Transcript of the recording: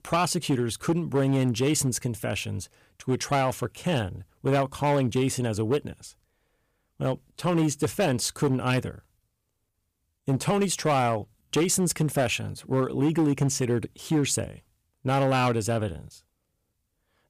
prosecutors couldn't bring in Jason's confessions to a trial for Ken without calling Jason as a witness? Well, Tony's defense couldn't either. In Tony's trial, Jason's confessions were legally considered hearsay, not allowed as evidence.